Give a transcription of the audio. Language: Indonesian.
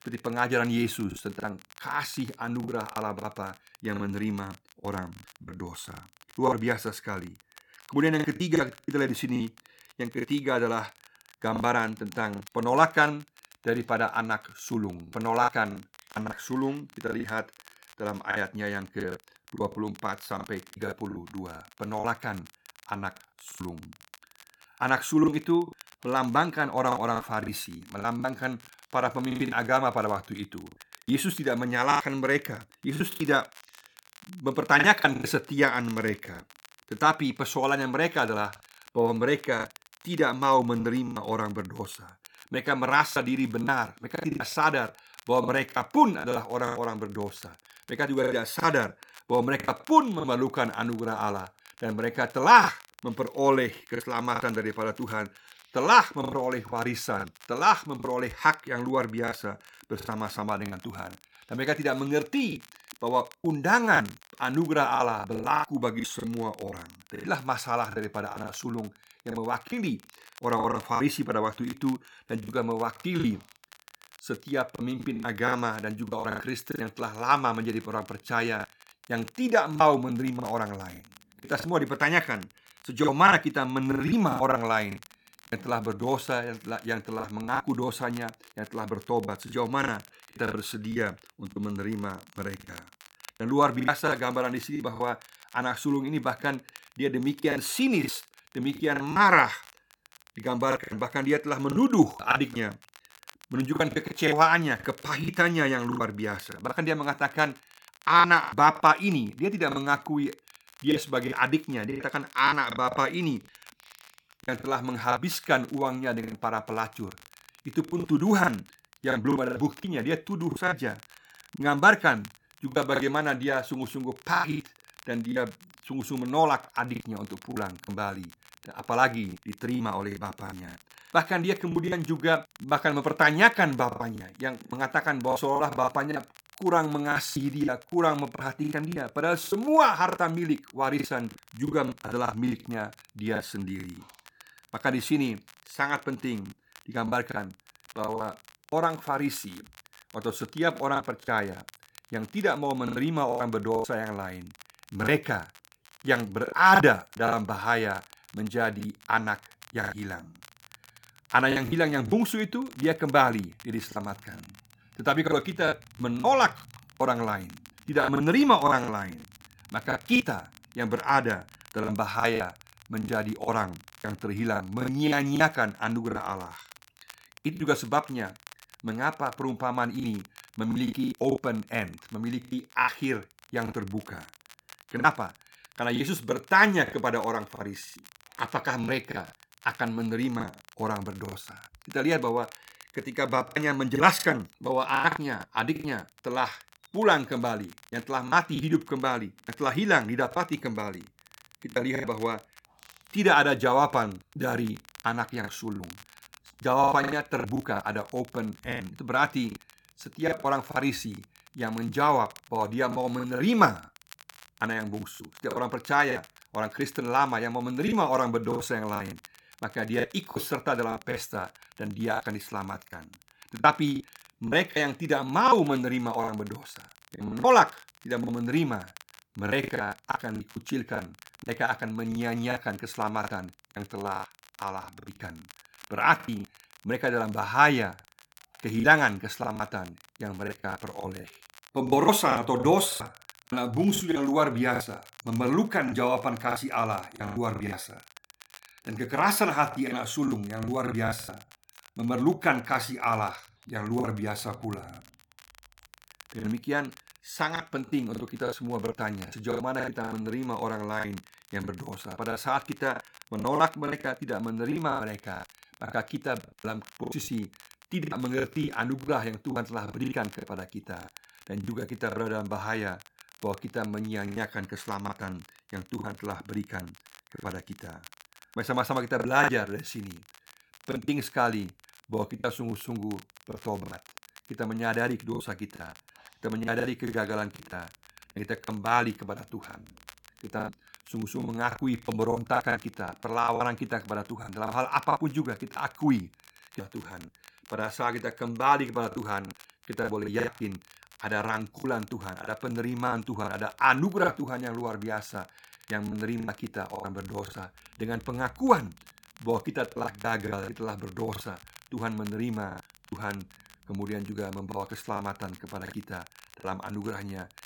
pengajaran Yesus tentang kasih anugerah Allah Bapa yang menerima orang berdosa. Luar biasa sekali. Kemudian, yang ketiga, kita lihat di sini. Yang ketiga adalah gambaran tentang penolakan daripada anak sulung. Penolakan anak sulung kita lihat dalam ayatnya yang ke-24 sampai 32. Penolakan anak sulung. Anak sulung itu melambangkan orang-orang Farisi, melambangkan para pemimpin agama pada waktu itu. Yesus tidak menyalahkan mereka. Yesus tidak mempertanyakan kesetiaan mereka Tetapi persoalannya mereka adalah Bahwa mereka tidak mau menerima orang berdosa Mereka merasa diri benar Mereka tidak sadar bahwa mereka pun adalah orang-orang berdosa Mereka juga tidak sadar bahwa mereka pun memerlukan anugerah Allah Dan mereka telah memperoleh keselamatan daripada Tuhan Telah memperoleh warisan Telah memperoleh hak yang luar biasa bersama-sama dengan Tuhan Dan mereka tidak mengerti bahwa undangan anugerah Allah Berlaku bagi semua orang dan Itulah masalah daripada anak sulung Yang mewakili orang-orang farisi pada waktu itu Dan juga mewakili Setiap pemimpin agama Dan juga orang Kristen yang telah lama Menjadi orang percaya Yang tidak mau menerima orang lain Kita semua dipertanyakan Sejauh mana kita menerima orang lain Yang telah berdosa Yang telah, yang telah mengaku dosanya Yang telah bertobat Sejauh mana kita bersedia untuk menerima mereka dan luar biasa gambaran di sini bahwa anak sulung ini bahkan dia demikian sinis, demikian marah, digambarkan bahkan dia telah menuduh adiknya menunjukkan kekecewaannya, kepahitannya yang luar biasa. Bahkan dia mengatakan anak bapak ini, dia tidak mengakui dia sebagai adiknya, dia katakan anak bapak ini yang telah menghabiskan uangnya dengan para pelacur. Itu pun tuduhan yang belum ada buktinya, dia tuduh saja menggambarkan. Juga bagaimana dia sungguh-sungguh pahit Dan dia sungguh-sungguh menolak adiknya untuk pulang kembali Apalagi diterima oleh bapaknya Bahkan dia kemudian juga Bahkan mempertanyakan bapaknya Yang mengatakan bahwa seolah-olah bapaknya Kurang mengasihi dia Kurang memperhatikan dia Padahal semua harta milik warisan Juga adalah miliknya dia sendiri Maka di sini sangat penting Digambarkan bahwa Orang farisi Atau setiap orang percaya yang tidak mau menerima orang berdosa yang lain, mereka yang berada dalam bahaya menjadi anak yang hilang. Anak yang hilang, yang bungsu itu, dia kembali, dia diselamatkan. Tetapi kalau kita menolak orang lain, tidak menerima orang lain, maka kita yang berada dalam bahaya menjadi orang yang terhilang, menyia-nyiakan anugerah Allah. Itu juga sebabnya mengapa perumpamaan ini. Memiliki open end, memiliki akhir yang terbuka. Kenapa? Karena Yesus bertanya kepada orang Farisi, apakah mereka akan menerima orang berdosa. Kita lihat bahwa ketika Bapaknya menjelaskan bahwa anaknya, adiknya, telah pulang kembali, yang telah mati hidup kembali, yang telah hilang didapati kembali. Kita lihat bahwa tidak ada jawaban dari anak yang sulung. Jawabannya terbuka, ada open end, itu berarti. Setiap orang Farisi yang menjawab bahwa dia mau menerima anak yang bungsu, setiap orang percaya, orang Kristen lama yang mau menerima orang berdosa yang lain, maka dia ikut serta dalam pesta dan dia akan diselamatkan. Tetapi mereka yang tidak mau menerima orang berdosa, yang menolak tidak mau menerima, mereka akan dikucilkan, mereka akan menyia-nyiakan keselamatan yang telah Allah berikan. Berarti mereka dalam bahaya. Kehilangan keselamatan yang mereka peroleh, pemborosan atau dosa, anak bungsu yang luar biasa memerlukan jawaban kasih Allah yang luar biasa, dan kekerasan hati anak sulung yang luar biasa memerlukan kasih Allah yang luar biasa pula. Dengan demikian, sangat penting untuk kita semua bertanya: sejauh mana kita menerima orang lain yang berdosa? Pada saat kita menolak mereka, tidak menerima mereka, maka kita dalam posisi tidak mengerti anugerah yang Tuhan telah berikan kepada kita Dan juga kita berada dalam bahaya Bahwa kita menyia-nyiakan keselamatan yang Tuhan telah berikan kepada kita Mari sama-sama kita belajar dari sini Penting sekali bahwa kita sungguh-sungguh bertobat Kita menyadari dosa kita Kita menyadari kegagalan kita Dan kita kembali kepada Tuhan Kita sungguh-sungguh mengakui pemberontakan kita Perlawanan kita kepada Tuhan Dalam hal apapun juga kita akui kepada ya Tuhan pada saat kita kembali kepada Tuhan Kita boleh yakin Ada rangkulan Tuhan, ada penerimaan Tuhan Ada anugerah Tuhan yang luar biasa Yang menerima kita orang berdosa Dengan pengakuan Bahwa kita telah gagal, kita telah berdosa Tuhan menerima Tuhan kemudian juga membawa keselamatan Kepada kita dalam anugerahnya